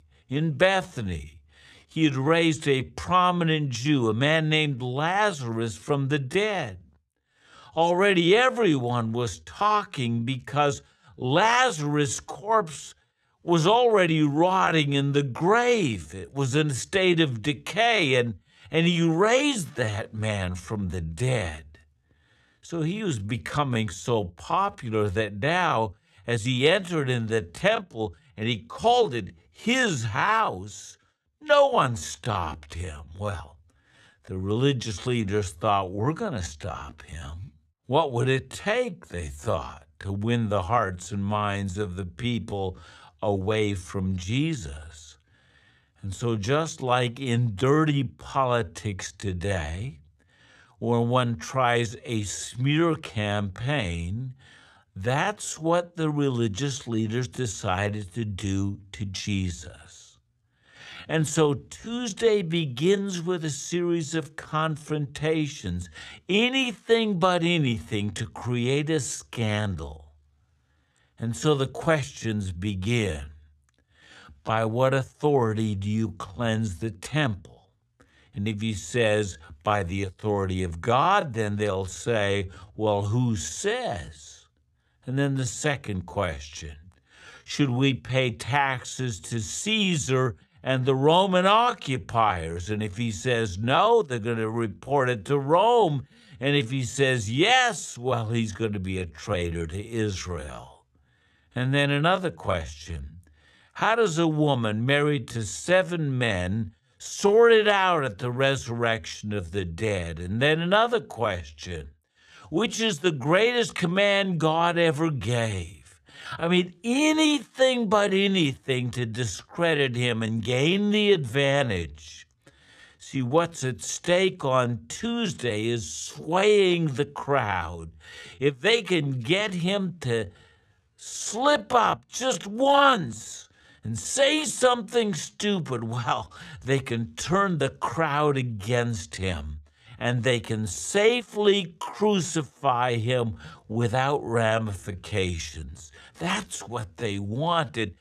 in Bethany, he had raised a prominent Jew, a man named Lazarus, from the dead. Already everyone was talking because Lazarus' corpse was already rotting in the grave. It was in a state of decay, and, and he raised that man from the dead. So he was becoming so popular that now, as he entered in the temple and he called it his house, no one stopped him. Well, the religious leaders thought, we're going to stop him. What would it take, they thought, to win the hearts and minds of the people away from Jesus? And so, just like in dirty politics today, where one tries a smear campaign, that's what the religious leaders decided to do to Jesus. And so, Tuesday begins with a series of confrontations, anything but anything, to create a scandal. And so, the questions begin By what authority do you cleanse the temple? And if he says, By the authority of God, then they'll say, Well, who says? And then the second question Should we pay taxes to Caesar and the Roman occupiers? And if he says no, they're going to report it to Rome. And if he says yes, well, he's going to be a traitor to Israel. And then another question How does a woman married to seven men sort it out at the resurrection of the dead? And then another question Which is the greatest command God ever gave? I mean, anything but anything to discredit him and gain the advantage. See, what's at stake on Tuesday is swaying the crowd. If they can get him to Slip up just once and say something stupid, well, they can turn the crowd against him and they can safely crucify him without ramifications. That's what they wanted.